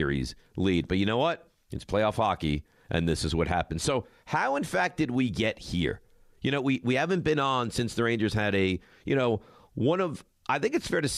lead. But you know what? It's playoff hockey and this is what happened. So how, in fact, did we get here? You know, we, we haven't been on since the Rangers had a, you know, one of, I think it's fair to